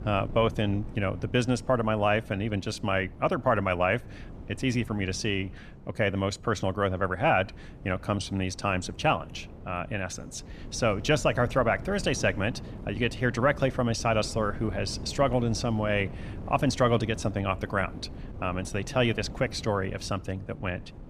uh, both in you know the business part of my life and even just my other part of my life it's easy for me to see. Okay, the most personal growth I've ever had, you know, comes from these times of challenge. Uh, in essence, so just like our Throwback Thursday segment, uh, you get to hear directly from a side hustler who has struggled in some way, often struggled to get something off the ground, um, and so they tell you this quick story of something that went